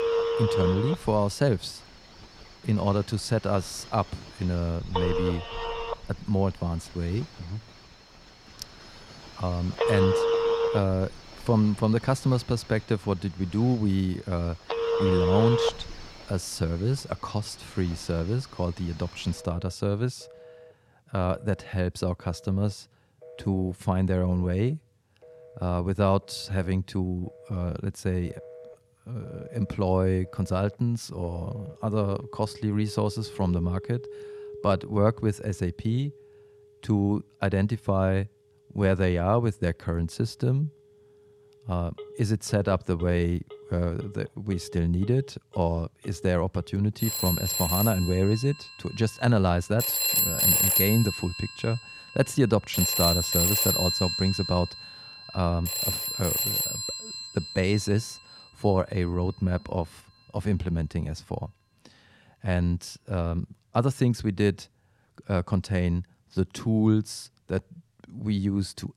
internally for ourselves, in order to set us up in a maybe a more advanced way, mm-hmm. um, and. Uh, from from the customer's perspective, what did we do? We uh, we launched a service, a cost-free service called the Adoption Starter Service, uh, that helps our customers to find their own way uh, without having to uh, let's say uh, employ consultants or other costly resources from the market, but work with SAP to identify. Where they are with their current system, uh, is it set up the way uh, that we still need it, or is there opportunity from S4hana, and where is it? To just analyze that uh, and, and gain the full picture—that's the adoption starter service that also brings about um, a f- uh, a b- the basis for a roadmap of of implementing S4. And um, other things we did uh, contain the tools that. We use to